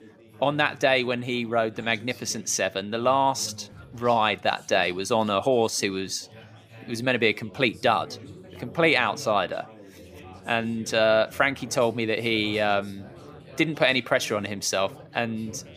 On that day when he rode the Magnificent Seven, the last ride that day was on a horse who was it was meant to be a complete dud, a complete outsider. And uh, Frankie told me that he um, didn't put any pressure on himself and.